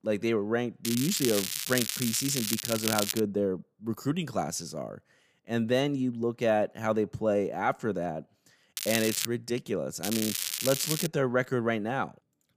like they were ranked. They usually are ranked preseason because of how good their recruiting classes are, and then you look at how they play after that, and it's ridiculous. I mean, let's look at their record right now.